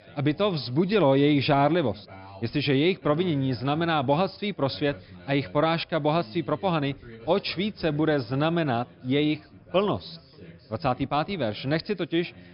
aby to vzbudilo jejich žárlivost. Jestliže jejich provinění znamená bohatství pro svět a jejich porážka bohatství pro pohany, oč více bude znamenat jejich plnost. 25. verš. Nechci totiž,